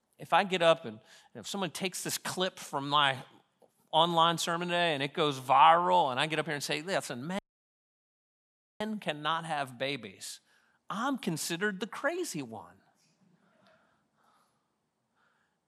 if I get up and if someone takes this clip from my online sermon today and it goes viral, and I get up here and say, listen, men cannot have babies, I'm considered the crazy one.